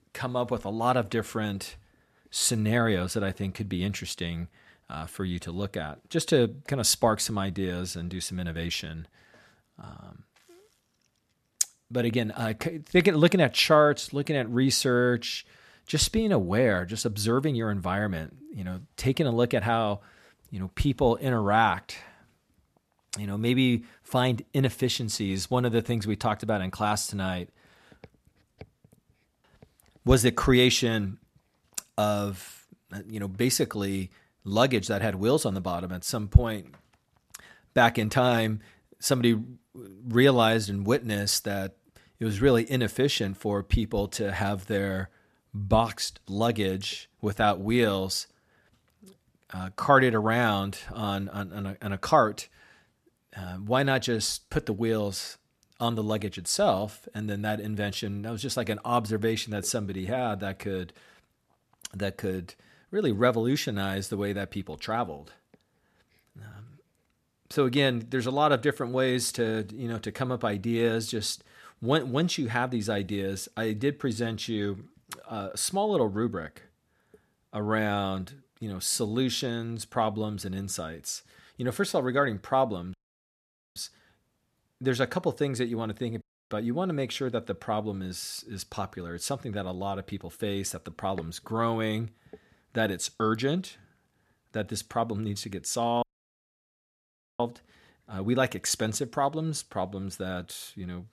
come up with a lot of different. Scenarios that I think could be interesting uh, for you to look at, just to kind of spark some ideas and do some innovation. Um, but again, uh, thinking, looking at charts, looking at research, just being aware, just observing your environment. You know, taking a look at how you know people interact. You know, maybe find inefficiencies. One of the things we talked about in class tonight was the creation. Of you know, basically luggage that had wheels on the bottom. At some point back in time, somebody realized and witnessed that it was really inefficient for people to have their boxed luggage without wheels uh, carted around on on, on, a, on a cart. Uh, why not just put the wheels on the luggage itself? And then that invention that was just like an observation that somebody had that could. That could really revolutionize the way that people traveled. Um, so again, there's a lot of different ways to you know to come up ideas. Just when, once you have these ideas, I did present you a small little rubric around you know solutions, problems, and insights. You know, first of all, regarding problems, there's a couple things that you want to think about. You want to make sure that the problem is is popular. It's something that a lot of people face. That the problem's growing that it's urgent that this problem needs to get solved uh, we like expensive problems problems that you know